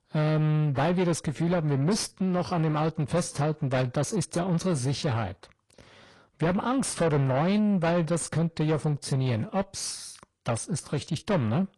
ähm, weil wir das Gefühl haben, wir müssten noch an dem Alten festhalten, weil das ist ja unsere Sicherheit. Wir haben Angst vor dem Neuen, weil das könnte ja funktionieren. Ups, das ist richtig dumm, ne?